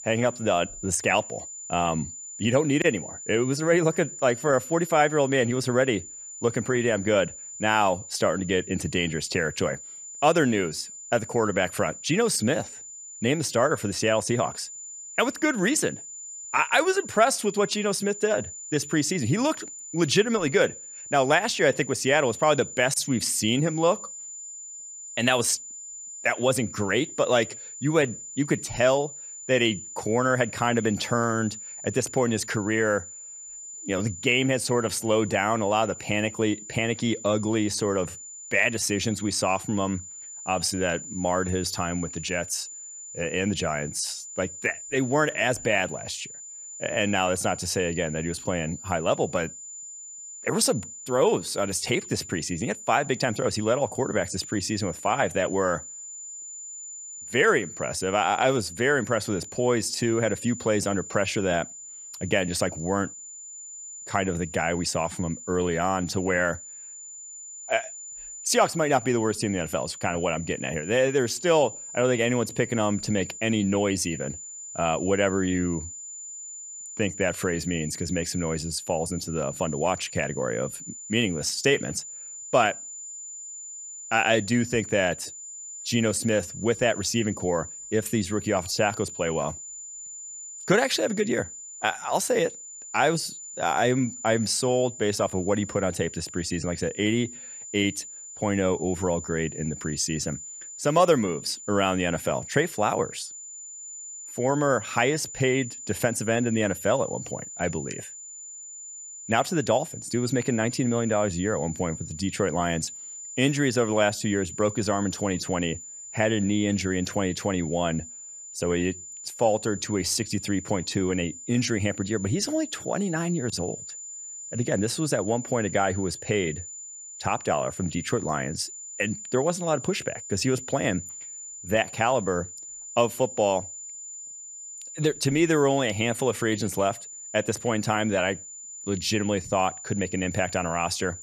hanging up the the scalpel. Um, you don't need it anymore. It was already looking like for a 45 year old man, he was already looking pretty damn good. Now starting to get into dangerous territory. Other news at the quarterback front: Geno Smith named the starter for the Seattle Seahawks, and with good reason. I, I was impressed with what Geno Smith did this preseason. He looked legitimately good. Now, last year, I think with Seattle it was probably the best we've seen him look. And that was that wasn't great, but like you had you could tell that a corner had kind of been turned at this point in his career. You know, the game had sort of slowed down. A lot of the panicky, ugly, sort of bad decisions we saw from him, obviously that marred his time with the Jets and the Giants. Like that they weren't as bad last year. And now that's not to say again that he was playing high level, but there were some throws on his tape this preseason. He had five big time throws. He led all quarterbacks this preseason with five that were very impressive. I, I was very impressed with his poise too. Had a few plays under pressure that, again, just like weren't kind of the guy we saw from him early on. To where, uh, Seahawks might not be the worst team in the NFL. Is kind of what I'm getting at here. they still. I don't think anyone's picking them to make any noise. Even uh, whatever you think that phrase means because make some noises falls into the fun to watch category of meaningless statements. But I, I do think that Geno Smith with that receiving core, if these rookie office tackles play well, could actually have a good year. I, I'll say it. I was I am I'm sold based off of what he put on tape this preseason. Like I said, 88.0 overall grade in the preseason. Some other moves around the NFL. Trey Flowers former highest paid defensive end in the nfl at one point i believe now to the dolphins dude was making $19 million a year at one point with the detroit lions injuries over the last two years broke his arm in 2020 had a knee injury in 2021 so he faltered to a 63.2 in a injury hampered year but he's only 29 years old and again this was at one point a guy who was paid top dollar from detroit lions and there wasn't a lot of pushback because he was playing that caliber of football there, to me, there were only a handful of free agents left at this point in time that I legitimately thought could make an impact on a roster.